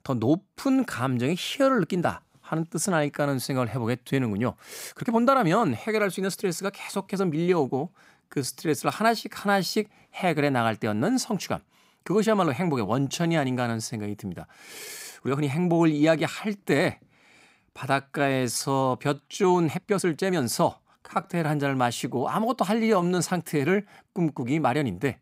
더 높은 감정의 희열을 느낀다 하는 뜻은 아닐까 하는 생각을 해보게 되는군요. 그렇게 본다면 라 해결할 수 있는 스트레스가 계속해서 밀려오고 그 스트레스를 하나씩 하나씩 해결해 나갈 때 얻는 성취감. 그것이야말로 행복의 원천이 아닌가 하는 생각이 듭니다. 우리가 흔히 행복을 이야기할 때 바닷가에서 볕 좋은 햇볕을 쬐면서 칵테일 한 잔을 마시고 아무것도 할 일이 없는 상태를 꿈꾸기 마련인데,